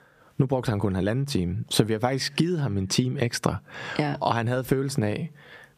Nu brugte han kun en halvanden time. Så vi har faktisk givet ham en time ekstra. Ja. Og han havde følelsen af